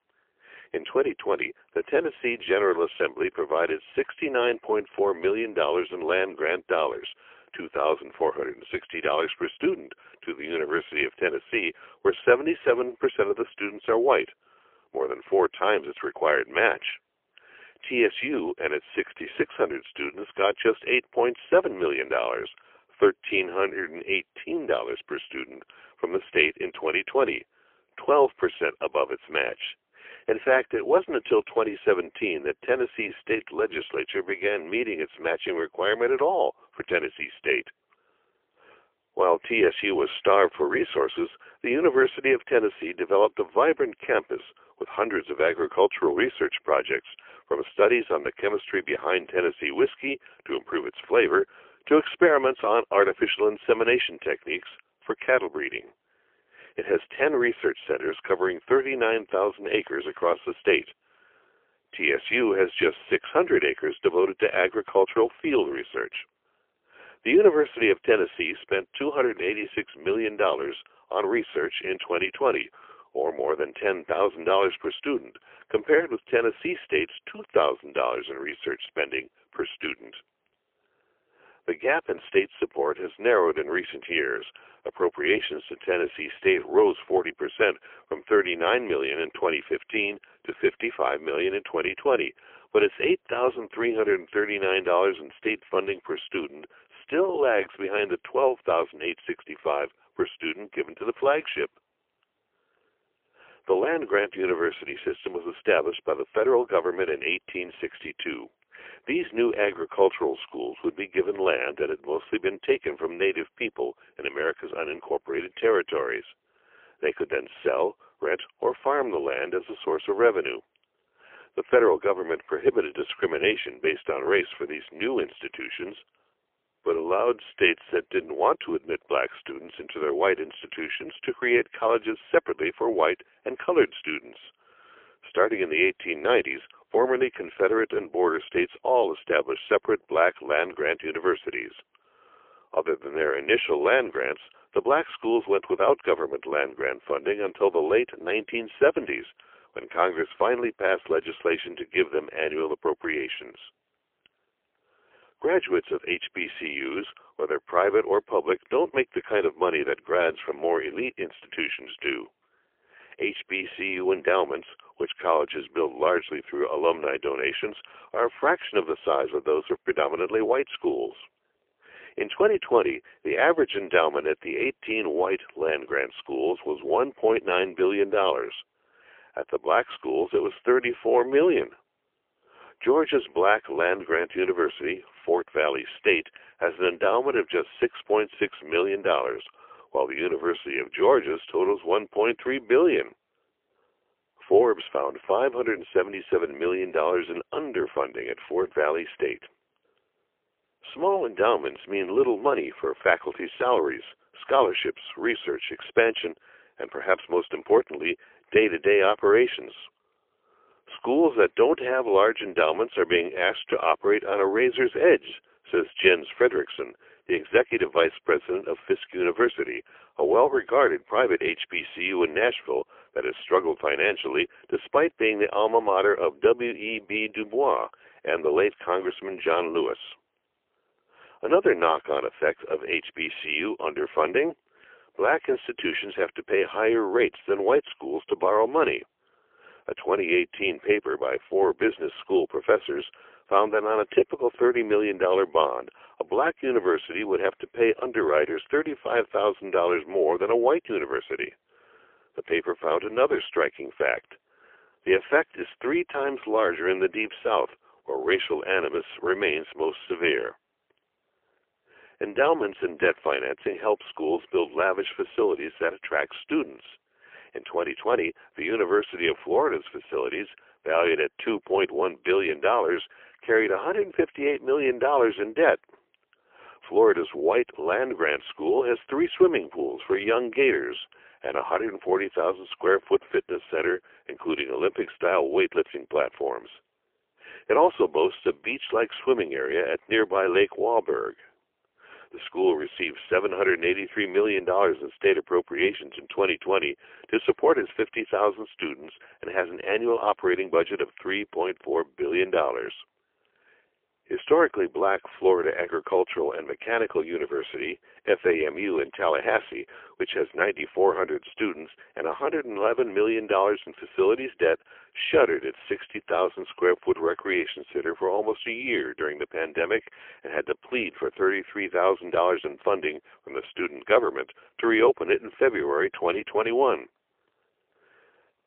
In 2020, the Tennessee General Assembly provided $69.4 million in land grant dollars, $2,460 per student, to the University of Tennessee, where 77% of the students are white, more than four times its required match. TSU and its 6,600 students got just $8.7 million, $1,318 per student, from the state in 2020, 12% above its match. In fact, it wasn't until 2017 that Tennessee's state legislature began meeting its matching requirement at all for Tennessee State. While TSU was starved for resources, the University of Tennessee developed a vibrant campus with hundreds of agricultural research projects, from studies on the chemistry behind Tennessee whiskey to improve its flavor to experiments on artificial insemination techniques for cattle breeding. It has 10 research centers covering 39,000 acres across the state. TSU has just 600 acres devoted to agricultural field research. The University of Tennessee spent $286 million on research in 2020, or more than $10,000 per student, compared with Tennessee State's $2,000 in research spending per student the gap in state support has narrowed in recent years appropriations to tennessee state rose 40% from 39 million in 2015 to 55 million in 2020 but its $8,339 in state funding per student still lags behind the $12,865 per student given to the flagship the land-grant university system was established by the federal government in 1862 these new agricultural schools would be given land that had mostly been taken from native people in America's unincorporated territories. They could then sell, rent, or farm the land as a source of revenue. The federal government prohibited discrimination based on race for these new institutions, but allowed states that didn't want to admit black students into their white institutions to create colleges separately for white and colored students. Starting in the 1890s, Formerly Confederate and border states all established separate black land grant universities. Other than their initial land grants, the black schools went without government land grant funding until the late 1970s, when Congress finally passed legislation to give them annual appropriations. Graduates of HBCUs, whether private or public, don't make the kind of money that grads from more elite institutions do. HBCU endowments, which colleges build largely through alumni donations, are a fraction of the size of those of predominantly white schools. In twenty twenty, the average endowment at the eighteen white land grant schools was one point nine billion dollars. At the black schools it was thirty four million. Georgia's Black Land Grant University, Fort Valley State, has an endowment of just six point six million dollars while the University of Georgia's totals one point three billion. Forbes found five hundred seventy seven million dollars in underfunding at Fort Valley State. Small endowments mean little money for faculty salaries, scholarships, research, expansion, and perhaps most importantly, day to day operations. Schools that don't have large endowments are being asked to operate on a razor's edge. Says Jens Fredriksson, the executive vice president of Fisk University, a well-regarded private HBCU in Nashville that has struggled financially despite being the alma mater of W.E.B. Du Bois and the late Congressman John Lewis. Another knock-on effect of HBCU underfunding: Black institutions have to pay higher rates than white schools to borrow money. A 2018 paper by four business school professors found that on a typical $30 million bond, a black university would have to pay underwriters $35,000 more than a white university. The paper found another striking fact. The effect is three times larger in the Deep South, where racial animus remains most severe. Endowments and debt financing help schools build lavish facilities that attract students. In 2020, the University of Florida's facilities, valued at $2.1 billion, carried $158 million in debt. Florida's White Land Grant School has three swimming pools for young gators and a 140,000 square foot fitness center, including Olympic-style weightlifting platforms. It also boasts a beach-like swimming area at nearby Lake Wahlberg. The school received $783 million in state appropriations in 2020 to support its 50,000 students and has an annual operating budget of $3.4 billion. Historically, Black Florida Agricultural and Mechanical University, FAMU in Tallahassee, which has 9,400 students and $111 million in facilities debt, shuttered its 60,000 square foot recreation center for almost a year during the pandemic and had to plead for $33,000 in funding from the student government to reopen it in February